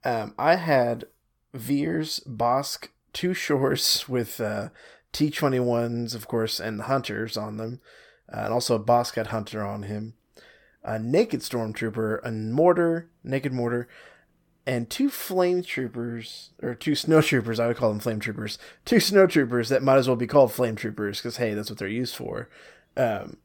I had Veers, Bosk, two Shores with uh, T21s, of course, and the Hunters on them. Uh, and also a Bosk had Hunter on him. A naked stormtrooper, a mortar, naked mortar, and two flame troopers or two snow troopers. I would call them flame troopers. Two snow troopers that might as well be called flame troopers because hey, that's what they're used for. Um,